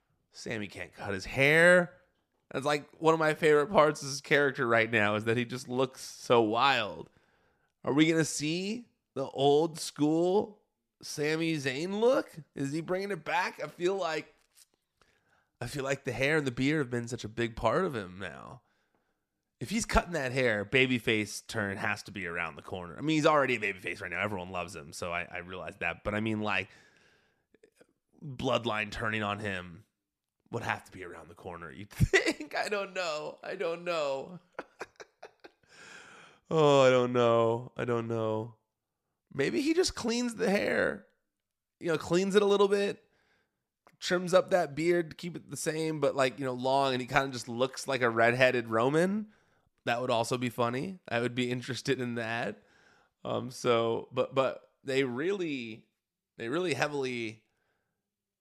Sammy can't cut his hair. It's like one of my favorite parts of his character right now is that he just looks so wild. Are we going to see the old school sammy zane look is he bringing it back i feel like i feel like the hair and the beard have been such a big part of him now if he's cutting that hair baby face turn has to be around the corner i mean he's already a baby face right now everyone loves him so i i realize that but i mean like bloodline turning on him would have to be around the corner you think i don't know i don't know oh i don't know i don't know Maybe he just cleans the hair. You know, cleans it a little bit. Trims up that beard to keep it the same, but like, you know, long, and he kinda just looks like a redheaded Roman. That would also be funny. I would be interested in that. Um, so but but they really they really heavily